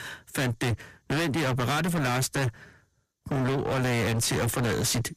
fandt det nødvendigt at berette for Lars, da hun lå og lagde an til at forlade sit